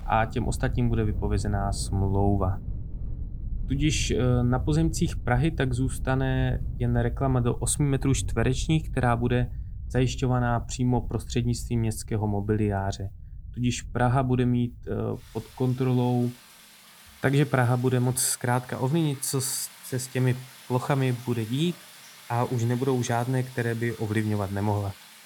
a těm ostatním bude vypovězená smlouva. Tudíž na pozemcích Prahy tak zůstane jen reklama do 8 m čtverečních, která bude zajišťovaná přímo prostřednictvím městského mobiliáře. Tudíž Praha bude mít pod kontrolou takže Praha bude moc zkrátka ovlivnit, co se s těmi plochami bude dít a už nebudou žádné, které by ovlivňovat nemohla.